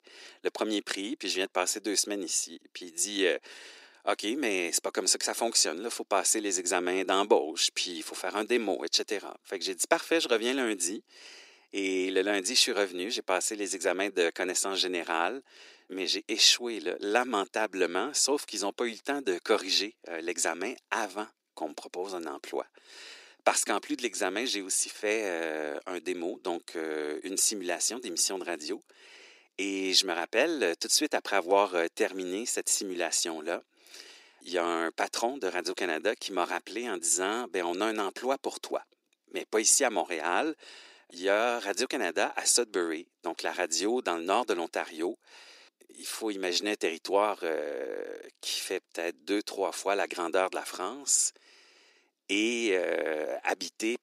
le premier prix, puis je viens de passer deux semaines ici. Puis il dit, euh, OK, mais c'est pas comme ça que ça fonctionne. Il faut passer les examens d'embauche, puis il faut faire un démo, etc. Fait que j'ai dit, parfait, je reviens lundi. Et le lundi, je suis revenu, j'ai passé les examens de connaissances générales. Mais j'ai échoué là, lamentablement, sauf qu'ils n'ont pas eu le temps de corriger euh, l'examen avant qu'on me propose un emploi. Parce qu'en plus de l'examen, j'ai aussi fait euh, un démo, donc euh, une simulation d'émission de radio. Et je me rappelle, euh, tout de suite après avoir euh, terminé cette simulation-là, il y a un patron de Radio-Canada qui m'a rappelé en disant "Ben on a un emploi pour toi, mais pas ici à Montréal. Il y a Radio-Canada à Sudbury, donc la radio dans le nord de l'Ontario. Il faut imaginer un territoire euh, qui fait peut-être deux, trois fois la grandeur de la France et euh, habité